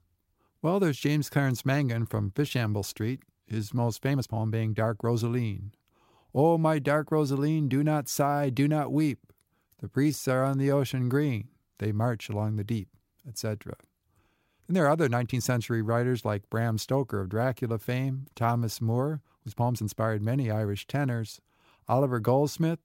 Well, there's James Clarence Mangan from Fishamble Street, his most famous poem being Dark Rosaline. Oh, my dark Rosaline! do not sigh, do not weep. The priests are on the ocean green; they march along the deep, etc Then there are other nineteenth century writers like Bram Stoker of Dracula Fame, Thomas Moore, whose poems inspired many Irish tenors, Oliver Goldsmith,